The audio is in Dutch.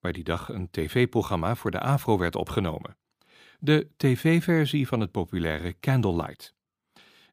waar die dag een tv-programma voor de AFRO werd opgenomen. De tv-versie van het populaire Candlelight.